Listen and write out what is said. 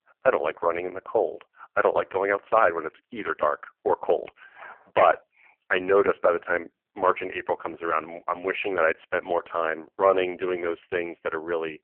i don't like running in the cold i don't like going outside when it's either dark or cold but i notice by the time march and april comes around i'm wishing that i'd spent more time running doing those things that are really